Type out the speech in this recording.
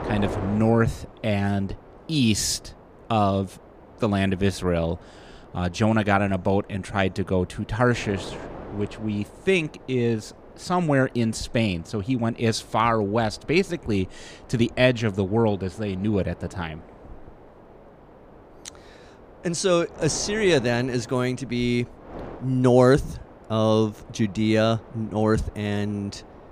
kind of north and east of the land of israel uh, jonah got on a boat and tried to go to tarshish which we think is somewhere in spain so he went as far west basically to the edge of the world as they knew it at the time and so assyria then is going to be north of judea north and